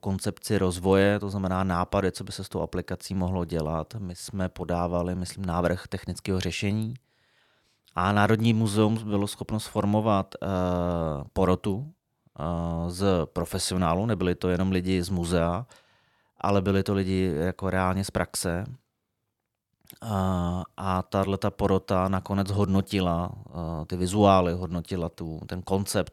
koncepci rozvoje, to znamená nápady, co by se s tou aplikací mohlo dělat. My jsme podávali, myslím, návrh technického řešení a Národní muzeum bylo schopno sformovat porotu z profesionálu, nebyli to jenom lidi z muzea, ale byli to lidi jako reálně z praxe. A, a ta porota nakonec hodnotila ty vizuály, hodnotila tu, ten